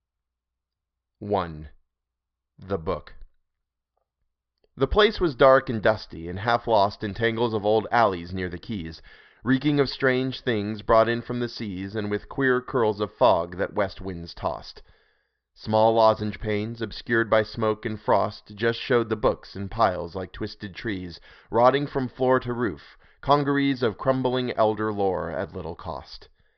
one the book the place was dark and dusty and half lost in tangles of old alleys near the quays reeking of strange things brought in from the seas and with queer curls of fog that west winds tossed small lozenge panes obscured by smoke and frost just showed the books in piles like twisted trees rotting from floor to roof congeries of crumbling elder lore at little cost